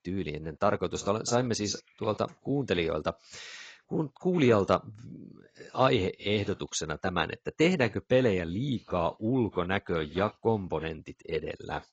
tyyli ennen tarkoitusta. Saimme siis tuolta kuuntelijoilta, kuulijalta aiheehdotuksena tämän, että tehdäänkö pelejä liikaa ulkonäkö ja komponentit edellä.